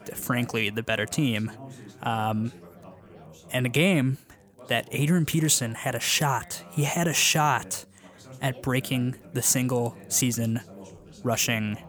frankly the better team um, and a game that Adrian Peterson had a shot he had a shot at breaking the single season rushing